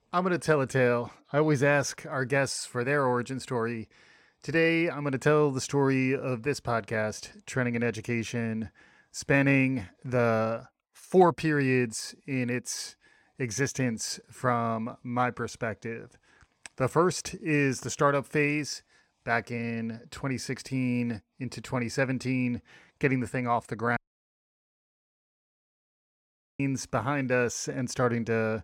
I'm gonna tell a tale. I always ask our guests for their origin story. Today I'm gonna to tell the story of this podcast, Trending and Education, spanning the four periods in its existence from my perspective. The first is the startup phase back in 2016 into 2017, getting the thing off the ground, pains behind us and starting to